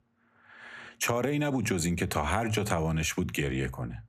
چاره ای نبود جز این که تا هر جا توانش بود گریه کنه.